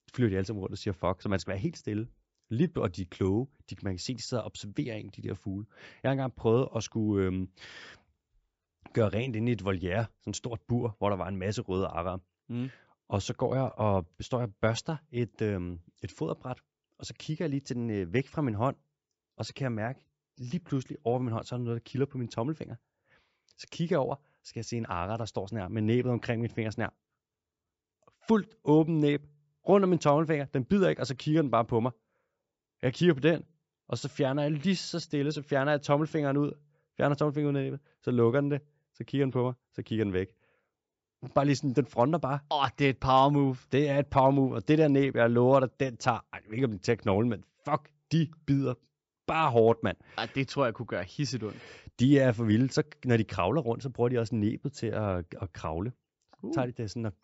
flyver de altid rundt og siger fuck. Så man skal være helt stille. Lidt, og de er kloge. De, man kan se, de sidder og egentlig, de der fugle. Jeg har engang prøvet at skulle øh, gøre rent ind i et voliere. Sådan et stort bur, hvor der var en masse røde arer. Mm. Og så går jeg og består jeg børster et, øh, et foderbræt. Og så kigger jeg lige til den øh, væk fra min hånd. Og så kan jeg mærke, lige pludselig over ved min hånd, så er der noget, der kilder på min tommelfinger. Så kigger jeg over, så skal jeg se en ara, der står sådan her, med næbet omkring mit finger Fuldt åben næb, rundt om min tommelfinger, den bider ikke, og så kigger den bare på mig. Jeg kigger på den, og så fjerner jeg lige så stille, så fjerner jeg tommelfingeren ud, fjerner tommelfingeren ud af så lukker den det, så kigger den på mig, så kigger den væk. Bare lige sådan, den fronter bare. Åh, oh, det er et power move. Det er et power move. Og det der næb, jeg lover dig, den tager... Ej, jeg ved ikke, om det men fuck, de bidder. Bare hårdt, mand. Ej, det tror jeg, jeg kunne gøre hisset ondt. De er for vilde. Så, når de kravler rundt, så bruger de også næbet til at, at kravle. Uh. Så tager de det, sådan og